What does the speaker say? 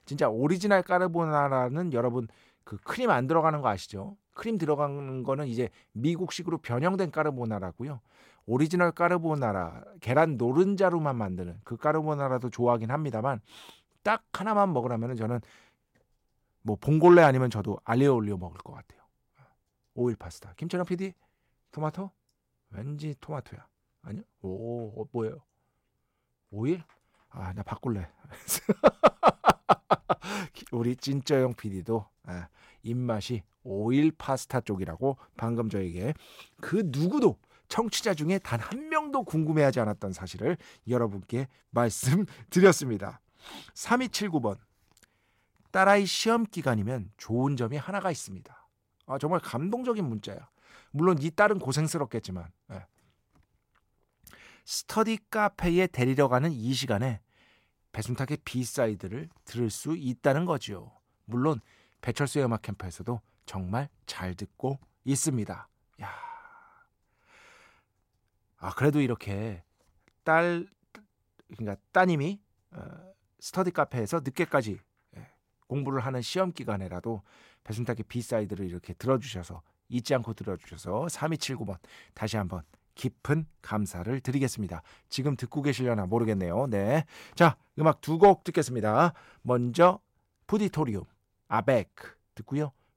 진짜 오리지널 까르보나라는 여러분 그 크림 안 들어가는 거 아시죠? 크림 들어가는 거는 이제 미국식으로 변형된 까르보나라고요 오리지널 까르보나라 계란 노른자로만 만드는 그 까르보나라도 좋아하긴 합니다만 딱 하나만 먹으라면 저는 뭐, 봉골레 아니면 저도 알레올리오 먹을 것 같아요. 오일 파스타. 김철형 PD? 토마토? 왠지 토마토야. 아니요? 오, 뭐예요? 오일? 아, 나 바꿀래. 우리 찐짜형 PD도 입맛이 오일 파스타 쪽이라고 방금 저에게 그 누구도 청취자 중에 단한 명도 궁금해하지 않았던 사실을 여러분께 말씀드렸습니다. 3279번. 딸아이 시험 기간이면 좋은 점이 하나가 있습니다. 아, 정말 감동적인 문자야. 물론 이 딸은 고생스럽겠지만 네. 스터디 카페에 데리러 가는 이 시간에 배순탁의 비사이드를 들을 수 있다는 거죠 물론 배철수의 음악 캠퍼에서도 정말 잘 듣고 있습니다. 야, 이야... 아, 그래도 이렇게 딸, 그러니까 딸님이 스터디 카페에서 늦게까지 공부를 하는 시험기간에라도 배순탁의 비사이드를 이렇게 들어주셔서 잊지 않고 들어주셔서 3279번 다시 한번 깊은 감사를 드리겠습니다. 지금 듣고 계시려나 모르겠네요. 네. 자, 음악 두곡 듣겠습니다. 먼저, 푸디토리움, 아베크 듣고요.